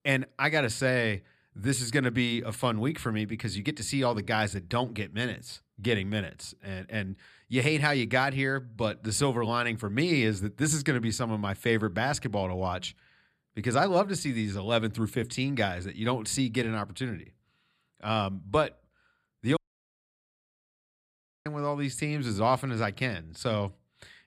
And I gotta say, this is gonna be a fun week for me because you get to see all the guys that don't get minutes getting minutes. And and you hate how you got here, but the silver lining for me is that this is gonna be some of my favorite basketball to watch. Because I love to see these eleven through fifteen guys that you don't see get an opportunity. Um, but the in with all these teams as often as I can. So,